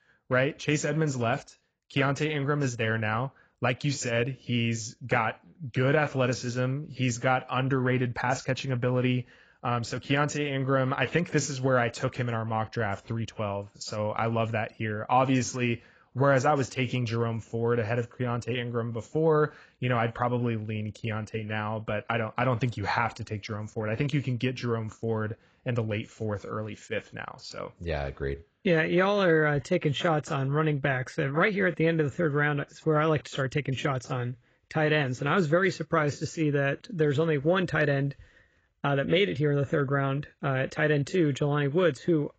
right? Chase Edmonds left. Keontae Ingram is there now. Like you said, he's got good athleticism. He's got underrated pass catching ability. Um, so, Keontae Ingram, I think this is where I took him in our mock draft 312. So, I love that here. Obviously. Whereas I was taking Jerome Ford ahead of Keontae Ingram before, you know, I'd probably lean Keontae now, but I don't. I don't think you have to take Jerome Ford. I think you can get Jerome Ford in the late fourth, early fifth now. So yeah, agreed. Yeah, y'all are uh, taking shots on running backs and right here at the end of the third round. It's where I like to start taking shots on tight ends, and I was very surprised to see that there's only one tight end uh, that made it here in the third round. Uh, tight end two, Jelani Woods, who